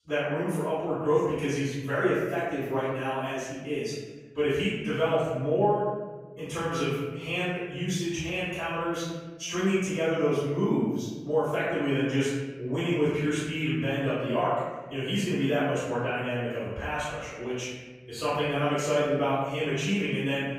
that room for upward growth because he's very effective right now as he is. But if he developed more in terms of hand usage, hand counters, Stringing together those moves more effectively than just winning with pure speed and bend up the arc you know he's going to be that much more dynamic of a pass rusher, which is something that I'm excited about him achieving and then